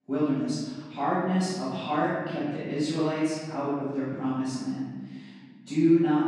wilderness. Hardness of heart kept the Israelites out of their promised land. Do not